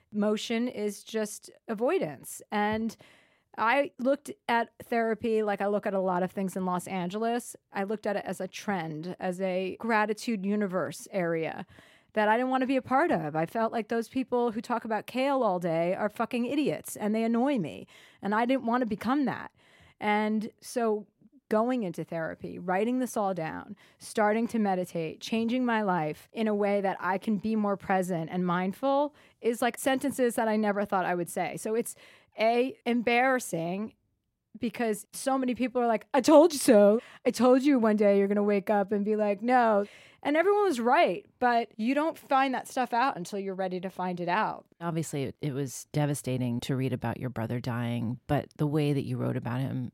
motion is just avoidance and I looked at therapy like I look at a lot of things in Los Angeles. I looked at it as a trend, as a gratitude universe area that I didn't want to be a part of. I felt like those people who talk about kale all day are fucking idiots and they annoy me. And I didn't want to become that. And so going into therapy, writing this all down, starting to meditate, changing my life in a way that I can be more present and mindful is like sentences that I never thought I would say. So it's a embarrassing because so many people are like I told you so. I told you one day you're going to wake up and be like, "No, and everyone was right, but you don't find that stuff out until you're ready to find it out. Obviously it was devastating to read about your brother dying, but the way that you wrote about him